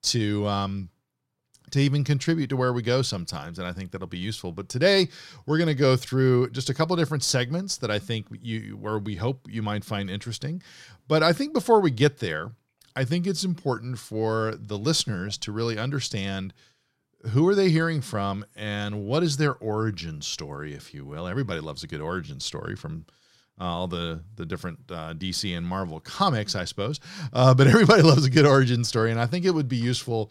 to um, To even contribute to where we go, sometimes, and I think that'll be useful. But today, we're going to go through just a couple different segments that I think you, where we hope you might find interesting. But I think before we get there, I think it's important for the listeners to really understand who are they hearing from and what is their origin story, if you will. Everybody loves a good origin story from. Uh, all the, the different uh, DC and Marvel comics, I suppose. Uh, but everybody loves a good origin story. And I think it would be useful